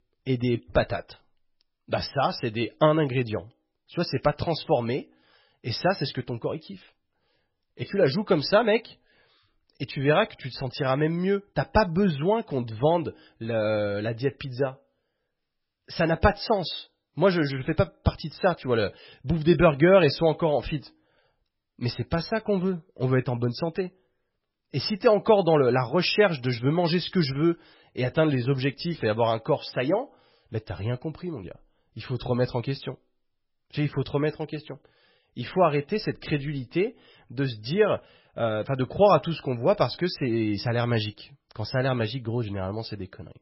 et des patates. Bah ça c'est des un ingrédient. Tu vois c'est pas transformé et ça c'est ce que ton corps y kiffe. Et tu la joues comme ça mec et tu verras que tu te sentiras même mieux. Tu T'as pas besoin qu'on te vende le, la diète pizza. Ça n'a pas de sens. Moi, je ne fais pas partie de ça, tu vois, le, bouffe des burgers et soit encore en fit. Mais c'est pas ça qu'on veut. On veut être en bonne santé. Et si tu es encore dans le, la recherche de je veux manger ce que je veux et atteindre les objectifs et avoir un corps saillant, mais bah, tu n'as rien compris, mon gars. Il faut te remettre en question. Il faut te remettre en question. Il faut arrêter cette crédulité de se dire, enfin euh, de croire à tout ce qu'on voit parce que c'est ça a l'air magique. Quand ça a l'air magique, gros, généralement, c'est des